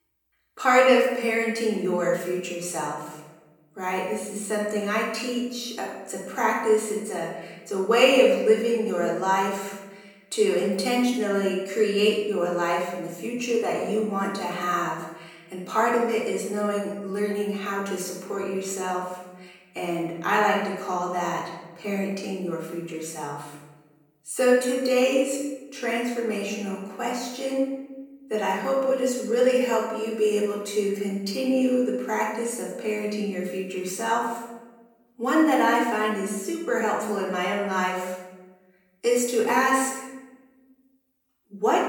part of parenting your future self right this is something i teach it's a practice it's a it's a way of living your life to intentionally create your life and the future that you want to have and part of it is knowing learning how to support yourself and i like to call that parenting your future self so today's transformational question that I hope will just really help you be able to continue the practice of parenting your future self. One that I find is super helpful in my own life is to ask, What